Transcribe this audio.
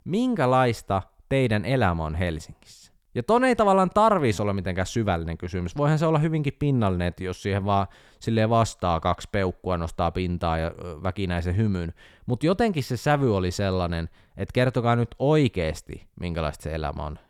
minkälaista teidän elämä on Helsingissä? Ja ton ei tavallaan tarvitsisi olla mitenkään syvällinen kysymys. Voihan se olla hyvinkin pinnallinen, että jos siihen vaan vastaa, kaksi peukkua nostaa pintaa ja väkinäisen hymyn. Mutta jotenkin se sävy oli sellainen, että kertokaa nyt oikeesti, minkälaista se elämä on